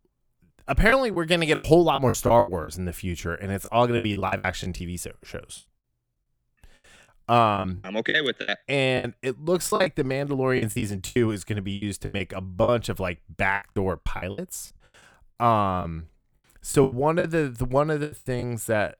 Apparently we're going to get a whole lot more Star Wars in the future and it's all going to be live action TV so- shows. Um, I'm okay with that. And it looks like The Mandalorian season 2 is going to be used to make a bunch of like backdoor pilots. Um so one of the, the one of the things that